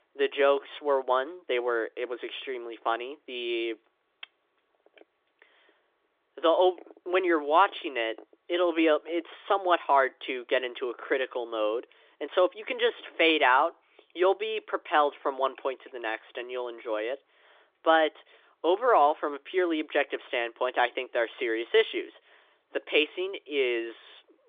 The jokes were one; they were. It was extremely funny. The, the when you're watching it, it'll be a. It's somewhat hard to get into a critical mode, and so if you can just fade out, you'll be propelled from one point to the next, and you'll enjoy it. But overall, from a purely objective standpoint, I think there are serious issues. The pacing is